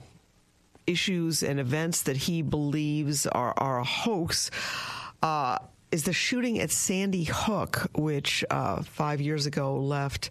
uh, issues and events that he believes are, are a hoax uh, is the shooting at sandy hook which uh, five years ago left